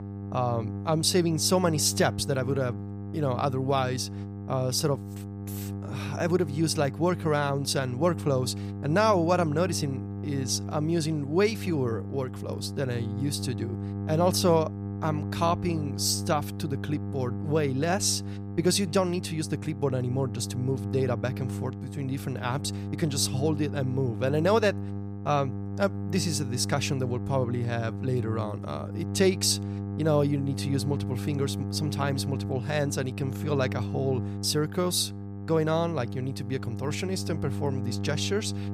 Um, I'm saving so many steps that I would have, you know, otherwise, uh, sort of. I would have used like workarounds and workflows. And now, what I'm noticing is I'm using way fewer workflows than I used to do. And also, I'm copying stuff to the clipboard way less because you don't need to use the clipboard anymore just to move data back and forth between different apps. You can just hold it and move. And I know that um, uh, this is a discussion that we'll probably have later on. Uh, it takes, you know, you need to use multiple fingers, sometimes multiple hands, and it can feel like a whole circus going on like you need to be a contortionist and perform these gestures